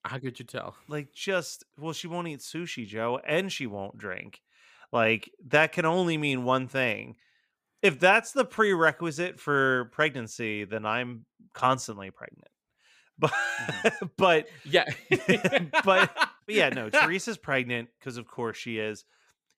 how could you tell? Like just well, she won't eat sushi, Joe, and she won't drink. Like that can only mean one thing. If that's the prerequisite for pregnancy, then I'm constantly pregnant. But, no. but, yeah. but, but, yeah, but, yeah, no, Teresa's pregnant because, of course, she is.